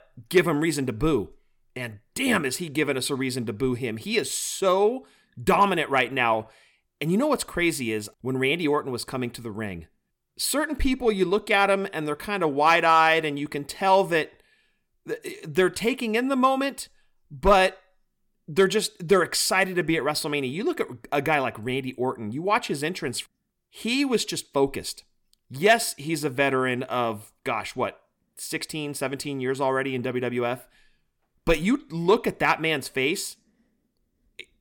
give them reason to boo. And damn, is he giving us a reason to boo him? He is so dominant right now. And you know what's crazy is when Randy Orton was coming to the ring, certain people, you look at him and they're kind of wide eyed and you can tell that they're taking in the moment, but they're just, they're excited to be at WrestleMania. You look at a guy like Randy Orton, you watch his entrance, he was just focused. Yes, he's a veteran of, gosh, what, 16, 17 years already in WWF. But you look at that man's face,